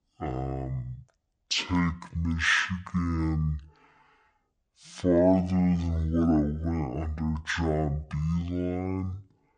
take Michigan farther than what it went under John Beeline,